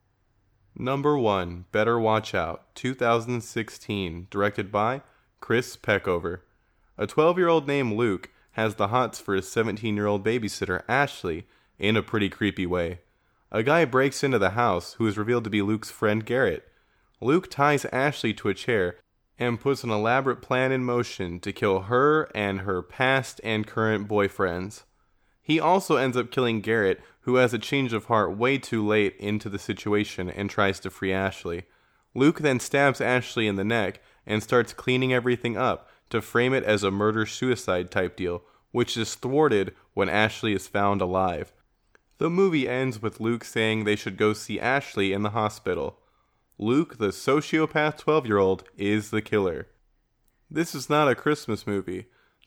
Number One Better Watch Out, 2016, directed by Chris Peckover. A 12 year old named Luke has the hots for his 17 year old babysitter Ashley in a pretty creepy way. A guy breaks into the house who is revealed to be Luke's friend Garrett. Luke ties Ashley to a chair and puts an elaborate plan in motion to kill her and her past and current boyfriends he also ends up killing garrett who has a change of heart way too late into the situation and tries to free ashley luke then stabs ashley in the neck and starts cleaning everything up to frame it as a murder suicide type deal which is thwarted when ashley is found alive the movie ends with luke saying they should go see ashley in the hospital Luke the sociopath 12-year-old is the killer. This is not a Christmas movie.